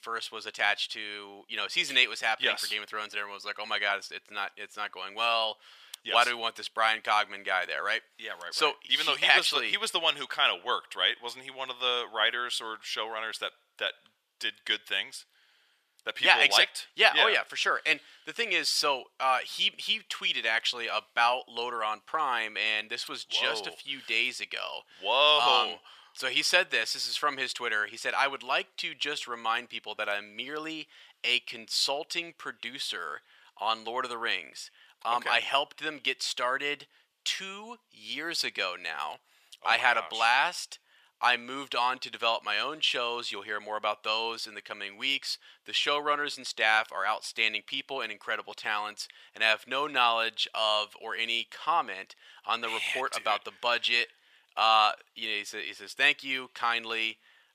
first was attached to you know season eight was happening yes. for Game of Thrones, and everyone was like, oh my god, it's, it's not it's not going well. Yes. Why do we want this Brian Cogman guy there, right? Yeah, right. right. So even though he actually was the, he was the one who kind of worked right, wasn't he one of the writers or showrunners that that. Did good things that people yeah, exact. liked. Yeah. yeah, oh yeah, for sure. And the thing is, so uh, he he tweeted actually about Loader on Prime and this was Whoa. just a few days ago. Whoa. Um, so he said this, this is from his Twitter. He said, I would like to just remind people that I'm merely a consulting producer on Lord of the Rings. Um, okay. I helped them get started two years ago now. Oh I had a gosh. blast. I moved on to develop my own shows. You'll hear more about those in the coming weeks. The showrunners and staff are outstanding people and incredible talents and I have no knowledge of or any comment on the yeah, report dude. about the budget. Uh you know, he say, he says thank you kindly.